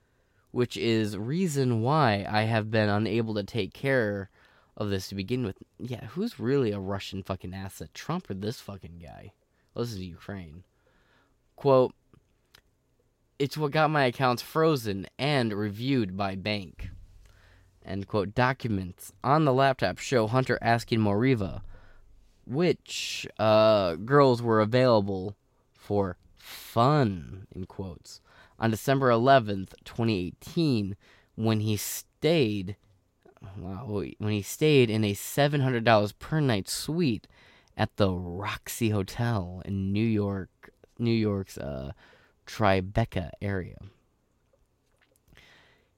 which is reason why i have been unable to take care of this to begin with. Yeah who's really a Russian fucking asset. Trump or this fucking guy. Well, this is Ukraine. Quote. It's what got my accounts frozen. And reviewed by bank. End quote. Documents on the laptop show. Hunter asking Moriva. Which uh, girls were available. For fun. End quotes. On December 11th 2018. When he stayed when he stayed in a $700 per night suite at the Roxy Hotel in New York, New York's uh, Tribeca area,